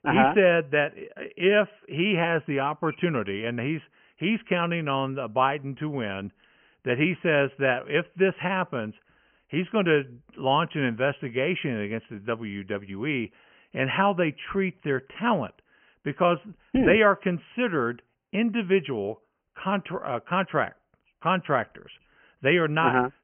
He said that if he has the opportunity, and he's—he's he's counting on the Biden to win—that he says that if this happens, he's going to launch an investigation against the WWE and how they treat their talent because hmm. they are considered individual. Contra, uh, contract contractors. They are not uh-huh.